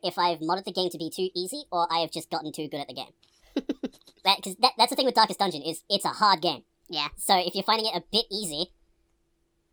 if I've modded the game to be too easy, or I have just gotten too good at the game. that because that that's the thing with Darkest Dungeon is it's a hard game. Yeah. So if you're finding it a bit easy,